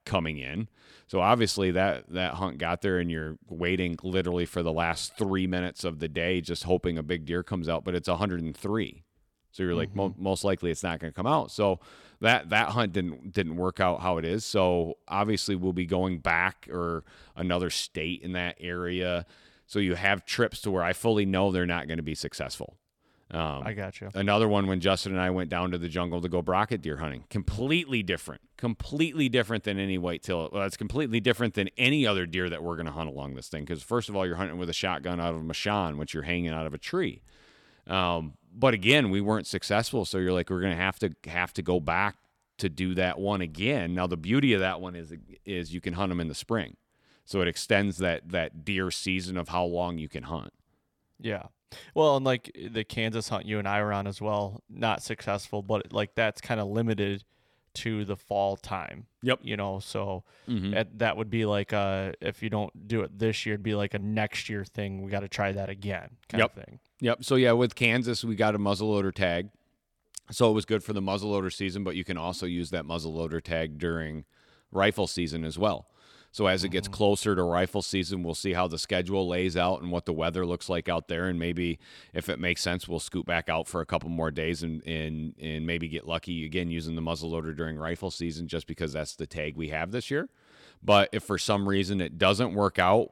coming in. So obviously that that hunt got there, and you're waiting literally for the last three minutes of the day, just hoping a big deer comes out. But it's 103. So you're like mm-hmm. most likely it's not going to come out. So that that hunt didn't didn't work out how it is. So obviously we'll be going back or another state in that area. So you have trips to where I fully know they're not going to be successful. Um, I got you. Another one when Justin and I went down to the jungle to go bracket deer hunting. Completely different. Completely different than any white tail. Well, it's completely different than any other deer that we're going to hunt along this thing. Because first of all, you're hunting with a shotgun out of a machan, which you're hanging out of a tree. Um, but again we weren't successful so you're like we're going to have to have to go back to do that one again now the beauty of that one is is you can hunt them in the spring so it extends that that deer season of how long you can hunt yeah well and like the kansas hunt you and i were on as well not successful but like that's kind of limited to the fall time. Yep. You know, so mm-hmm. at, that would be like a, if you don't do it this year, it'd be like a next year thing. We got to try that again kind yep. of thing. Yep. So, yeah, with Kansas, we got a muzzle loader tag. So it was good for the muzzle loader season, but you can also use that muzzle loader tag during rifle season as well. So as it gets mm-hmm. closer to rifle season, we'll see how the schedule lays out and what the weather looks like out there. And maybe if it makes sense, we'll scoot back out for a couple more days and and and maybe get lucky again using the muzzle loader during rifle season just because that's the tag we have this year. But if for some reason it doesn't work out,